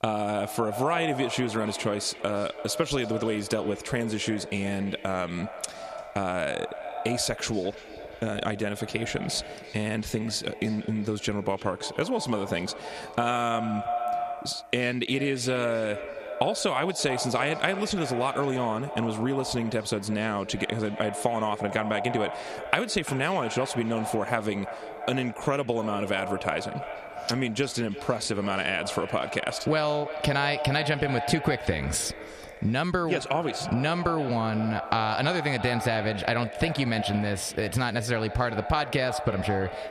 uh, for a variety of issues around his choice, uh, especially with the way he's dealt with trans issues and um, uh, asexual uh, identifications and things in, in those general ballparks, as well as some other things. Um, and it is uh, also, I would say, since I had I listened to this a lot early on and was re listening to episodes now to because I had fallen off and had gotten back into it, I would say from now on it should also be known for having. An incredible amount of advertising. I mean, just an impressive amount of ads for a podcast. Well, can I can I jump in with two quick things? Number yes, w- always. Number one, uh, another thing that Dan Savage. I don't think you mentioned this. It's not necessarily part of the podcast, but I'm sure